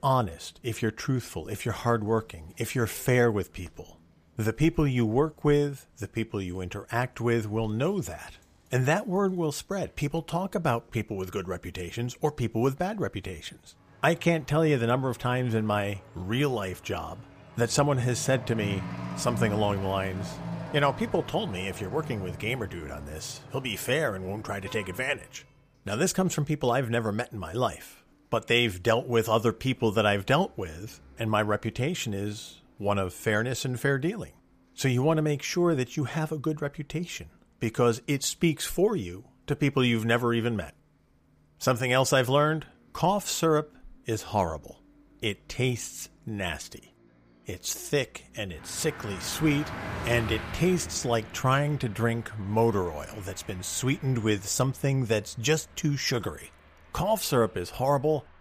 honest, if you're truthful, if you're hardworking, if you're fair with people, the people you work with, the people you interact with will know that. And that word will spread. People talk about people with good reputations or people with bad reputations. I can't tell you the number of times in my real life job that someone has said to me, Something along the lines, you know, people told me if you're working with GamerDude on this, he'll be fair and won't try to take advantage. Now, this comes from people I've never met in my life, but they've dealt with other people that I've dealt with, and my reputation is one of fairness and fair dealing. So you want to make sure that you have a good reputation, because it speaks for you to people you've never even met. Something else I've learned cough syrup is horrible, it tastes nasty. It's thick and it's sickly sweet, and it tastes like trying to drink motor oil that's been sweetened with something that's just too sugary. Cough syrup is horrible,